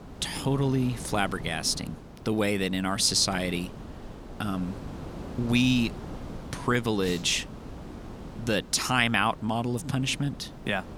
totally flabbergasting the way that in our society, um, we privilege the timeout model of punishment yeah.